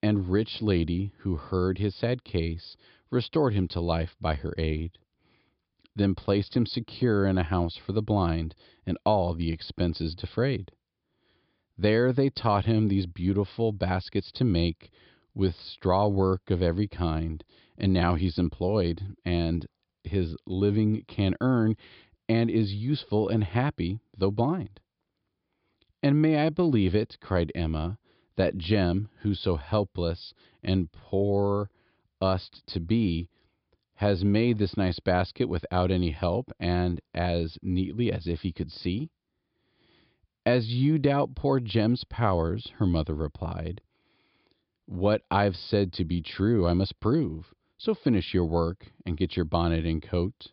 and rich lady, who heard his sad case, restored him to life by her aid. Then placed him secure in a house for the blind, and all the expenses defrayed. There they taught him these beautiful baskets to make, with straw work of every kind, and now he's employed, and his living can earn, and is useful and happy, though blind. And may I believe it, cried Emma, that Jem, who so helpless and poor us to be, has made this nice basket without any help and as neatly as if he could see? As you doubt poor Jem's powers, her mother replied, what I've said to be true I must prove. So finish your work and get your bonnet and coat,